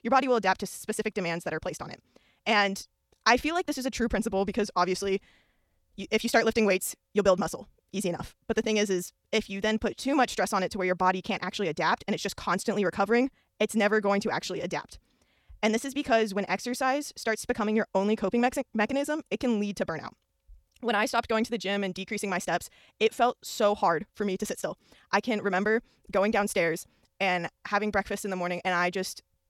your body will adapt to specific demands that are placed on it. And I feel like this is a true principle because obviously you, if you start lifting weights, you'll build muscle, easy enough. But the thing is is if you then put too much stress on it to where your body can't actually adapt and it's just constantly recovering, it's never going to actually adapt. And this is because when exercise starts becoming your only coping me- mechanism, it can lead to burnout. When I stopped going to the gym and decreasing my steps, it felt so hard for me to sit still. I can remember going downstairs and having breakfast in the morning and i just